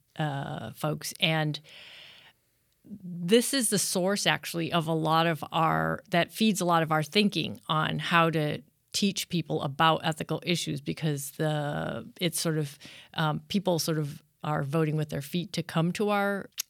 uh, folks. And this is the source, actually, of a lot of our that feeds a lot of our thinking on how to. Teach people about ethical issues because the it's sort of um, people sort of are voting with their feet to come to our